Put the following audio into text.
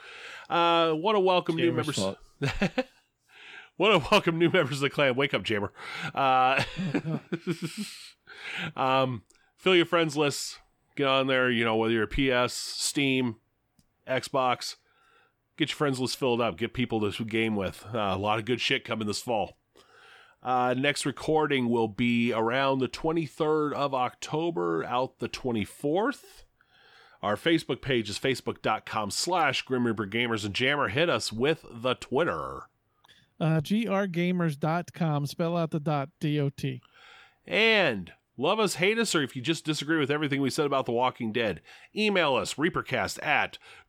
Uh what a welcome Jamer new members. what a welcome new members of the clan. Wake up, jammer. Uh oh, um fill your friends list. get on there, you know, whether you're a PS, Steam. Xbox. Get your friends list filled up. Get people to game with. Uh, a lot of good shit coming this fall. Uh, next recording will be around the 23rd of October out the 24th. Our Facebook page is Facebook.com slash Grim Reaper Gamers and Jammer hit us with the Twitter. Uh GRGamers.com. Spell out the dot D O T. And love us, hate us, or if you just disagree with everything we said about the walking dead, email us reapercast at